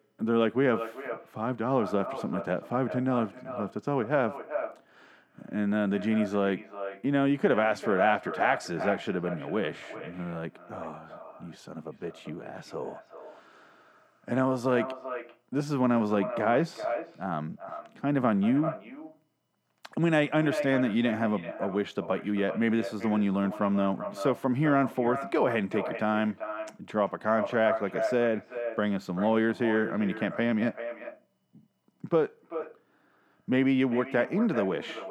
and "They're like, we have five dollars left or something like that—five or ten dollars left. That's all we have." And then the genie's like, "You know, you could have asked for it after taxes. That should have been your wish." And they're like, "Oh, you son of a bitch, you asshole." And I was like, "This is when I was like, guys, um, kind of on you." I mean, I understand that you didn't have a, a wish to bite you yet. Maybe this is the one you learned from, though. So from here on forth, go ahead and take your time, drop a contract, like I said, bring in some lawyers here. I mean, you can't pay them yet, but maybe you work that into the wish